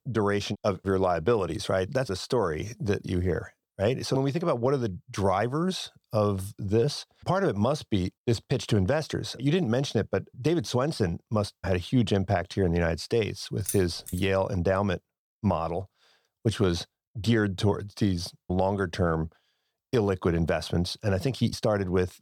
duration of your liabilities, right? That's a story that you hear right so when we think about what are the drivers of this part of it must be this pitch to investors you didn't mention it but david swenson must have had a huge impact here in the united states with his yale endowment model which was geared towards these longer term illiquid investments and i think he started with